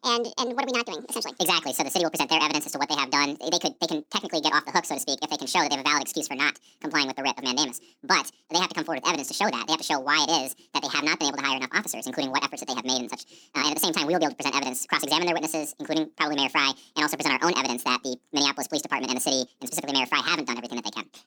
and and what are we not doing, essentially? Exactly. So the city will present their evidence as to what they have done. They could they can technically get off the hook, so to speak, if they can show that they have a valid excuse for not complying with the writ of mandamus. But they have to come forward with evidence to show that. They have to show why it is. That they have not been able to hire enough officers, including what efforts that they have made and such. Uh, and at the same time, we will be able to present evidence, cross examine their witnesses, including probably Mayor Fry, and also present our own evidence that the Minneapolis Police Department and the city, and specifically Mayor Fry, haven't done everything that they can.